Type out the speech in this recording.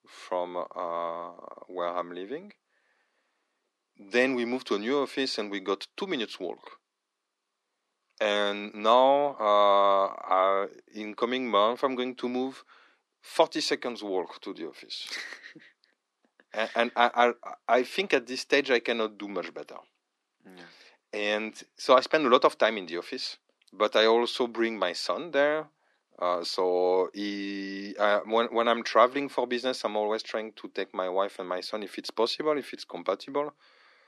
from uh, where i'm living. then we moved to a new office and we got two minutes walk. and now, uh, in coming month, i'm going to move 40 seconds walk to the office. and, and I, I, i think at this stage, i cannot do much better. Mm. and so i spend a lot of time in the office but i also bring my son there uh, so he, uh, when, when i'm traveling for business i'm always trying to take my wife and my son if it's possible if it's compatible